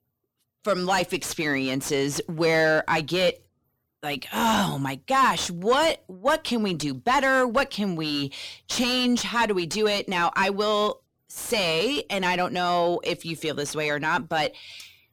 from life experiences where I get like oh my gosh what what can we do better what can we change how do we do it now i will say and i don't know if you feel this way or not but